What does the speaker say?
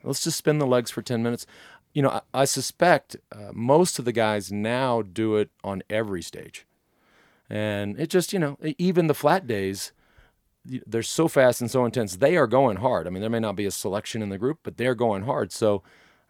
Let's just spin the legs for 10 minutes. You know, I, I suspect uh, most of the guys now do it on every stage. And it just, you know, even the flat days, they're so fast and so intense. They are going hard. I mean, there may not be a selection in the group, but they're going hard. So,